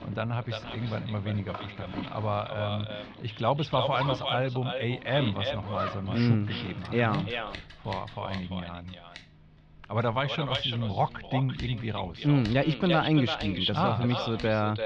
Und dann habe ich es irgendwann immer weniger verstanden. Aber ähm, ich glaube, es war vor allem das Album AM, was nochmal so einen hm. Schub gegeben hat ja. ne? vor, vor einigen Jahren. Aber da war ich schon aus diesem Rock-Ding irgendwie raus. Ja, ich bin da eingestiegen. Das ah. war für mich so der,